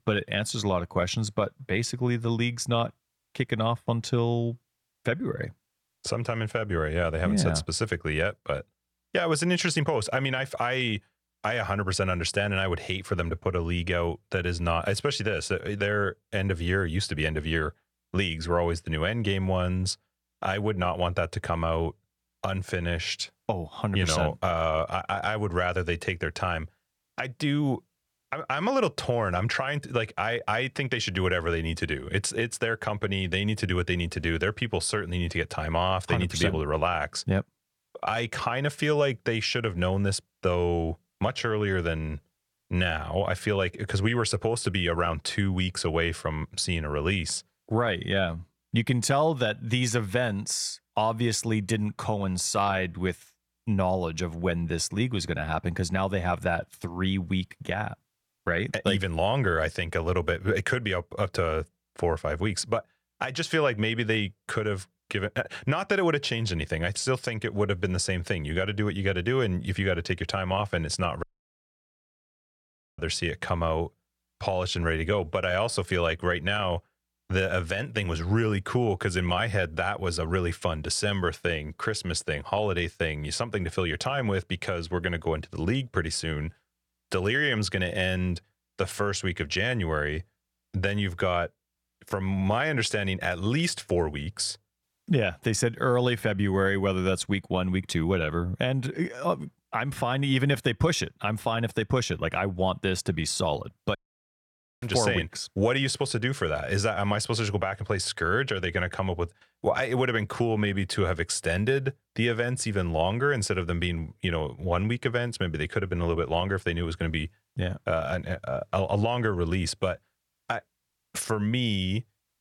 but it answers a lot of questions but basically the league's not kicking off until February sometime in February yeah they haven't yeah. said specifically yet but yeah it was an interesting post i mean i i i 100% understand and i would hate for them to put a league out that is not especially this their end of year used to be end of year leagues were always the new end game ones i would not want that to come out Unfinished. 100 percent. You know, uh, I I would rather they take their time. I do. I'm a little torn. I'm trying to like. I I think they should do whatever they need to do. It's it's their company. They need to do what they need to do. Their people certainly need to get time off. They 100%. need to be able to relax. Yep. I kind of feel like they should have known this though much earlier than now. I feel like because we were supposed to be around two weeks away from seeing a release. Right. Yeah. You can tell that these events obviously didn't coincide with knowledge of when this league was going to happen because now they have that three week gap right like, even longer i think a little bit it could be up, up to four or five weeks but i just feel like maybe they could have given not that it would have changed anything i still think it would have been the same thing you gotta do what you gotta do and if you gotta take your time off and it's not ready rather see it come out polished and ready to go but i also feel like right now the event thing was really cool cuz in my head that was a really fun december thing, christmas thing, holiday thing, you, something to fill your time with because we're going to go into the league pretty soon. Delirium's going to end the first week of january, then you've got from my understanding at least 4 weeks. Yeah, they said early february, whether that's week 1, week 2, whatever. And uh, I'm fine, even if they push it. I'm fine if they push it. Like I want this to be solid, but I'm just saying. Weeks. What are you supposed to do for that? Is that am I supposed to just go back and play Scourge? Are they going to come up with? Well, I, it would have been cool maybe to have extended the events even longer instead of them being you know one week events. Maybe they could have been a little bit longer if they knew it was going to be yeah uh, an, a, a longer release. But I, for me